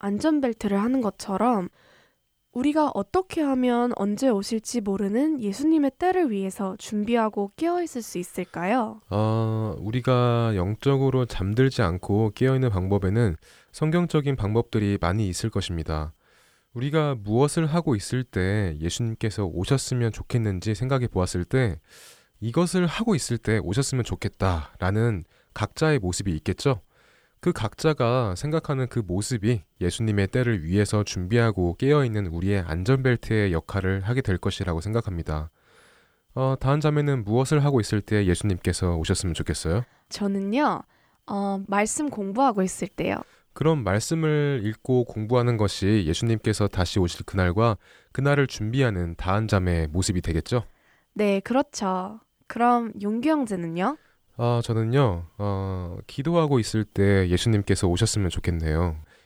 안전벨트를 하는 것처럼, 우리가 어떻게 하면 언제 오실지 모르는 예수님의 때를 위해서 준비하고 깨어 있을 수 있을까요? 아, 어, 우리가 영적으로 잠들지 않고 깨어 있는 방법에는 성경적인 방법들이 많이 있을 것입니다. 우리가 무엇을 하고 있을 때 예수님께서 오셨으면 좋겠는지 생각해 보았을 때 이것을 하고 있을 때 오셨으면 좋겠다라는 각자의 모습이 있겠죠? 그 각자가 생각하는 그 모습이 예수님의 때를 위해서 준비하고 깨어있는 우리의 안전벨트의 역할을 하게 될 것이라고 생각합니다. 어, 다한 자매는 무엇을 하고 있을 때 예수님께서 오셨으면 좋겠어요? 저는요? 어, 말씀 공부하고 있을 때요. 그럼 말씀을 읽고 공부하는 것이 예수님께서 다시 오실 그날과 그날을 준비하는 다한 자매의 모습이 되겠죠? 네, 그렇죠. 그럼 용규 형제는요? 아, 어, 저는요. 어, 기도하고 있을 때 예수님께서 오셨으면 좋겠네요.